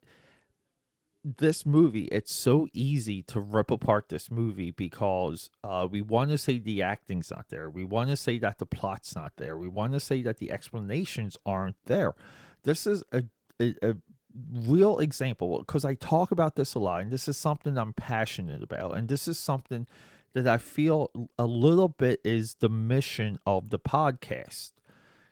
this movie—it's so easy to rip apart this movie because uh, we want to say the acting's not there. We want to say that the plot's not there. We want to say that the explanations aren't there. This is a a, a real example because I talk about this a lot, and this is something I'm passionate about, and this is something that I feel a little bit is the mission of the podcast.